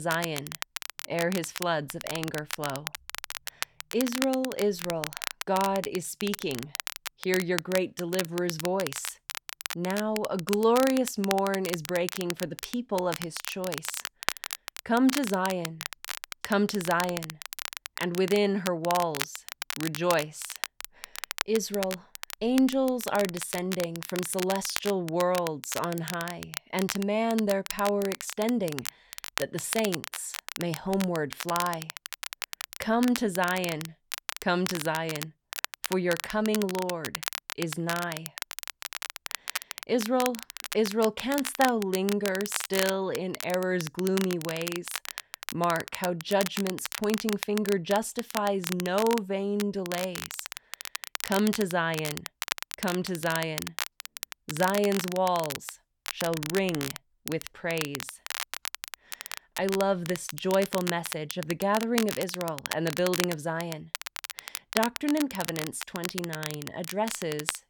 Zion, Ere his floods of anger flow. Israel, Israel, God is speaking, Hear your great deliverer's voice. Now a glorious morn is breaking for the people of his choice. Come to Zion, come to Zion, And within her walls rejoice, Israel. Angels are descending from celestial worlds on high, And to man their power extending, That the saints may homeward fly. Come to Zion, come to Zion, For your coming Lord is nigh. Israel, Israel, canst thou linger Still in error's gloomy ways? Mark how judgment's pointing finger Justifies no vain delays. Come to Zion, come to Zion. Zion's walls shall ring with praise. I love this joyful message of the gathering of Israel and the building of Zion. Doctrine and Covenants 29 addresses